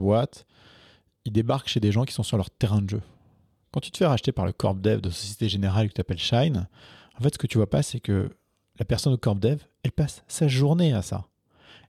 boîte, il débarque chez des gens qui sont sur leur terrain de jeu. Quand tu te fais racheter par le corps dev de Société Générale qui t'appelle Shine, en fait, ce que tu vois pas, c'est que la personne au de corps dev, elle passe sa journée à ça.